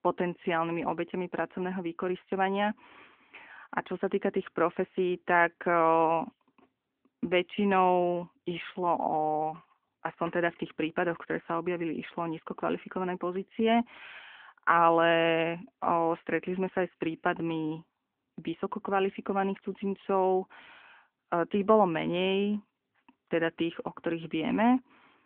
potenciálnymi obeťami pracovného vykoristovania. A čo sa týka tých profesí, tak o, väčšinou išlo o, aspoň teda v tých prípadoch, ktoré sa objavili, išlo o nízko kvalifikované pozície, ale o, stretli sme sa aj s prípadmi vysoko kvalifikovaných cudzincov, tých bolo menej, teda tých, o ktorých vieme